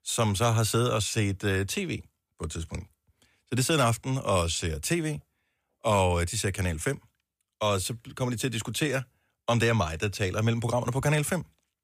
som så har siddet og set øh, tv på et tidspunkt. Så det sidder en aften og ser tv, og de ser Kanal 5, og så kommer de til at diskutere, om det er mig, der taler mellem programmerne på Kanal 5.